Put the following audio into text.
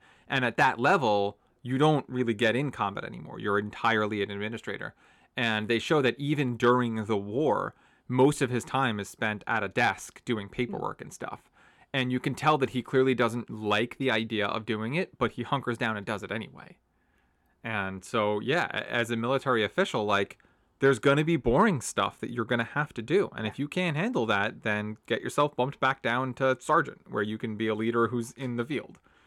And at that level, you don't really get in combat anymore. You're entirely an administrator. And they show that even during the war, most of his time is spent at a desk doing paperwork and stuff. And you can tell that he clearly doesn't like the idea of doing it, but he hunkers down and does it anyway. And so yeah, as a military official like there's going to be boring stuff that you're going to have to do. And yeah. if you can't handle that, then get yourself bumped back down to sergeant where you can be a leader who's in the field.